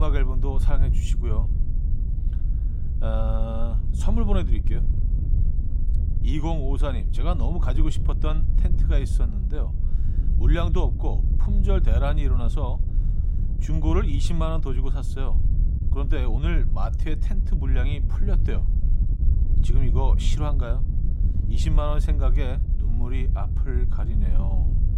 앨범도 사랑해주시고요. 어, 선물 보내드릴게요. 2054님 제가 너무 가지고 싶었던 텐트가 있었는데요. 물량도 없고 품절 대란이 일어나서 중고를 20만원 더 주고 샀어요. 그런데 오늘 마트에 텐트 물량이 풀렸대요. 지금 이거 실환가요? 20만원 생각에 눈물이 앞을 가리네요.